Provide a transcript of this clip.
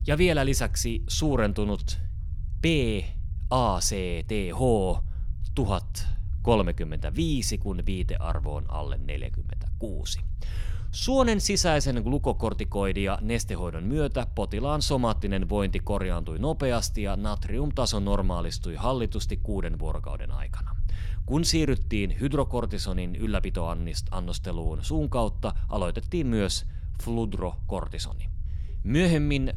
ja vielä lisäksi suurentunut P. 1035, kun viitearvo on alle 46. Suonen sisäisen glukokortikoidia nestehoidon myötä potilaan somaattinen vointi korjaantui nopeasti ja natriumtaso normaalistui hallitusti kuuden vuorokauden aikana. Kun siirryttiin hydrokortisonin ylläpitoannosteluun suun kautta, aloitettiin myös fludrokortisoni. Myöhemmin